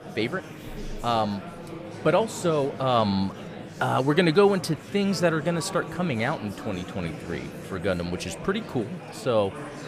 favorite um, but also um, uh, we're going to go into things that are going to start coming out in 2023 for gundam which is pretty cool so